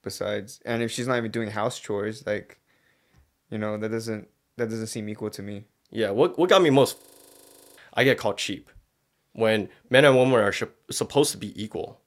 besides and if she's not even doing house chores like you know that doesn't that doesn't seem equal to me yeah what, what got me most fucked i get called cheap when men and women are sh- supposed to be equal